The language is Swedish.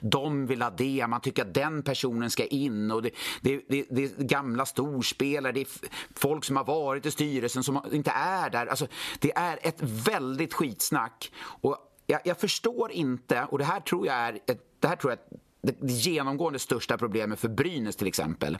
De vill ha det, man tycker att den personen ska in. Och det, det, det, det är gamla storspelare, det är folk som har varit i styrelsen som inte är där. Alltså, det är ett väldigt skitsnack. Och jag, jag förstår inte, och det här tror jag är ett, det här tror jag är ett, ett genomgående största problemet för Brynäs till exempel.